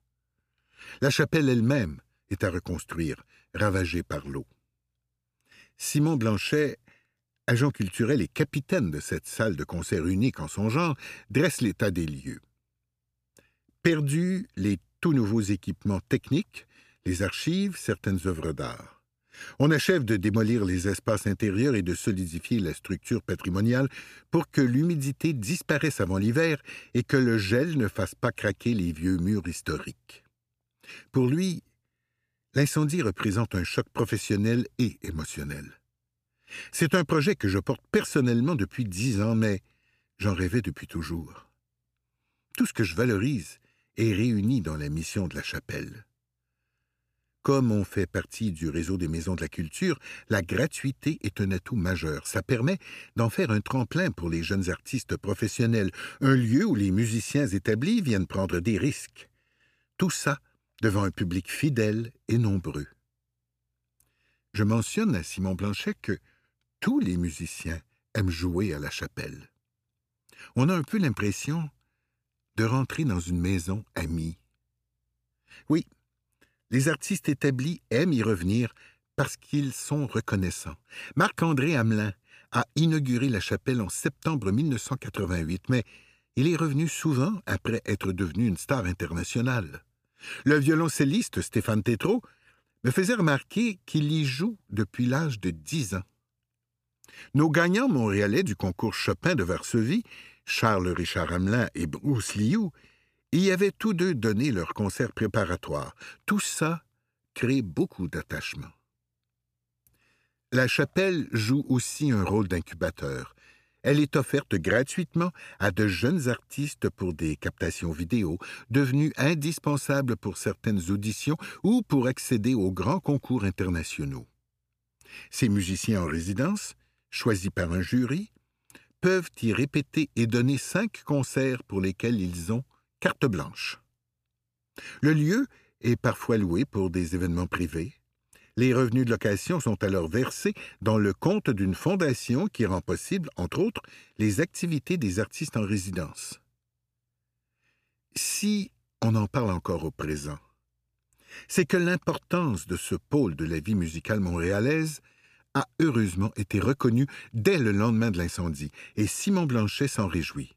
La chapelle elle-même est à reconstruire, ravagée par l'eau. Simon Blanchet, agent culturel et capitaine de cette salle de concert unique en son genre, dresse l'état des lieux. Perdus les tout nouveaux équipements techniques, les archives, certaines œuvres d'art. On achève de démolir les espaces intérieurs et de solidifier la structure patrimoniale pour que l'humidité disparaisse avant l'hiver et que le gel ne fasse pas craquer les vieux murs historiques. Pour lui, l'incendie représente un choc professionnel et émotionnel. C'est un projet que je porte personnellement depuis dix ans mais j'en rêvais depuis toujours. Tout ce que je valorise est réuni dans la mission de la chapelle. Comme on fait partie du réseau des maisons de la culture, la gratuité est un atout majeur. Ça permet d'en faire un tremplin pour les jeunes artistes professionnels, un lieu où les musiciens établis viennent prendre des risques. Tout ça devant un public fidèle et nombreux. Je mentionne à Simon Blanchet que tous les musiciens aiment jouer à la chapelle. On a un peu l'impression de rentrer dans une maison amie. Oui, les artistes établis aiment y revenir parce qu'ils sont reconnaissants. Marc-André Hamelin a inauguré la chapelle en septembre 1988, mais il est revenu souvent après être devenu une star internationale. Le violoncelliste Stéphane Tétrault me faisait remarquer qu'il y joue depuis l'âge de 10 ans. Nos gagnants montréalais du concours Chopin de Varsovie, Charles-Richard Hamelin et Bruce Liu, Y avaient tous deux donné leur concert préparatoire. Tout ça crée beaucoup d'attachement. La chapelle joue aussi un rôle d'incubateur. Elle est offerte gratuitement à de jeunes artistes pour des captations vidéo, devenues indispensables pour certaines auditions ou pour accéder aux grands concours internationaux. Ces musiciens en résidence, choisis par un jury, peuvent y répéter et donner cinq concerts pour lesquels ils ont. Carte blanche. Le lieu est parfois loué pour des événements privés. Les revenus de location sont alors versés dans le compte d'une fondation qui rend possible, entre autres, les activités des artistes en résidence. Si on en parle encore au présent, c'est que l'importance de ce pôle de la vie musicale montréalaise a heureusement été reconnue dès le lendemain de l'incendie et Simon Blanchet s'en réjouit.